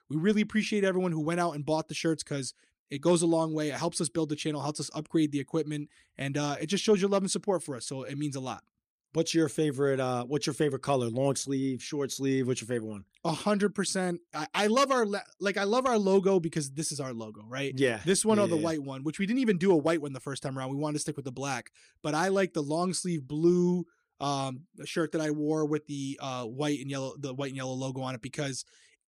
we really appreciate everyone who went out and bought the shirts because it goes a long way it helps us build the channel helps us upgrade the equipment and uh, it just shows your love and support for us so it means a lot what's your favorite uh, what's your favorite color long sleeve short sleeve what's your favorite one A 100% I-, I love our le- like i love our logo because this is our logo right yeah this one yeah, or the yeah, white yeah. one which we didn't even do a white one the first time around we wanted to stick with the black but i like the long sleeve blue um shirt that i wore with the uh white and yellow the white and yellow logo on it because